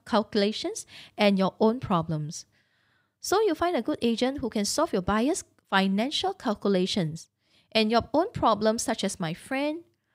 calculations and your own problems. So you find a good agent who can solve your buyer's financial calculations and your own problems such as my friend